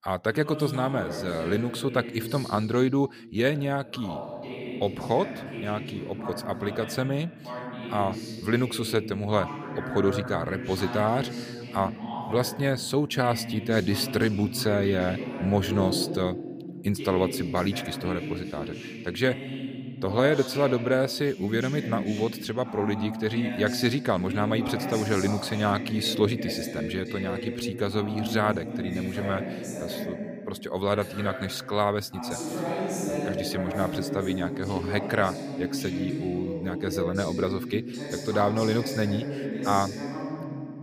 A tak, jako to známe z Linuxu, tak i v tom Androidu je nějaký obchod, nějaký obchod s aplikacemi, a v Linuxu se tomuhle obchodu říká repozitář. A vlastně součástí té distribuce je možnost instalovat si balíčky z toho repozitáře. Takže. Tohle je docela dobré si uvědomit na úvod třeba pro lidi, kteří, jak si říkal, možná mají představu, že Linux je nějaký složitý systém, že je to nějaký příkazový řádek, který nemůžeme prostě ovládat jinak než z klávesnice. Každý si možná představí nějakého hekra, jak sedí u nějaké zelené obrazovky, tak to dávno Linux není a